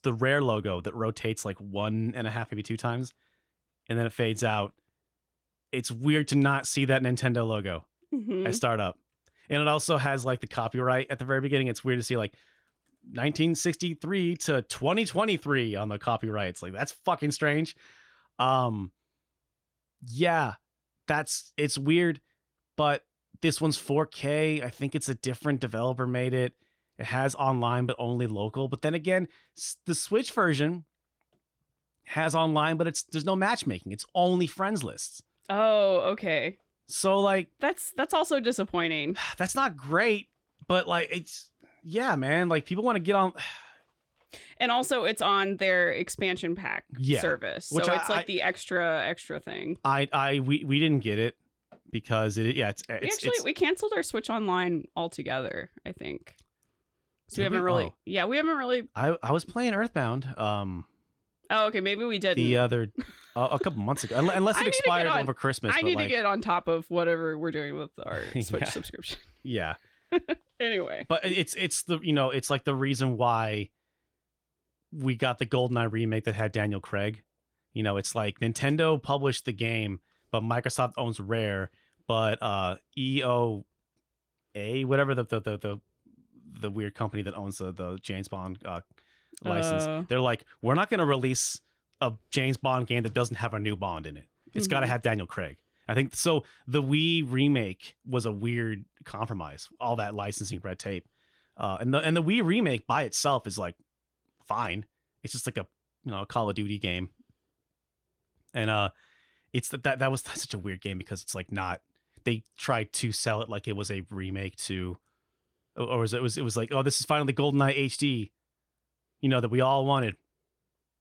the rare logo that rotates like one and a half, maybe two times, and then it fades out. It's weird to not see that Nintendo logo. I mm-hmm. start up, and it also has like the copyright at the very beginning. It's weird to see like 1963 to 2023 on the copyrights. Like that's fucking strange. Um, yeah that's it's weird but this one's 4K i think it's a different developer made it it has online but only local but then again the switch version has online but it's there's no matchmaking it's only friends lists oh okay so like that's that's also disappointing that's not great but like it's yeah man like people want to get on and also, it's on their expansion pack yeah. service, Which so I, it's like the extra extra thing. I I we we didn't get it because it yeah it's, it's, we actually it's, we canceled our Switch online altogether. I think so we haven't we? really oh, yeah we haven't really. I I was playing Earthbound. Um, oh okay, maybe we did the other uh, a couple months ago, unless it expired on, over Christmas. I need like, to get on top of whatever we're doing with our Switch yeah, subscription. Yeah. anyway, but it's it's the you know it's like the reason why. We got the GoldenEye remake that had Daniel Craig. You know, it's like Nintendo published the game, but Microsoft owns Rare, but uh E.O. A. Whatever the the, the the the weird company that owns the the James Bond uh, license. Uh, they're like, we're not going to release a James Bond game that doesn't have a new Bond in it. It's mm-hmm. got to have Daniel Craig. I think so. The Wii remake was a weird compromise. All that licensing red tape, uh, and the and the Wii remake by itself is like fine it's just like a you know a call of duty game and uh it's the, that that was such a weird game because it's like not they tried to sell it like it was a remake to or was it was it was like oh this is finally golden hd you know that we all wanted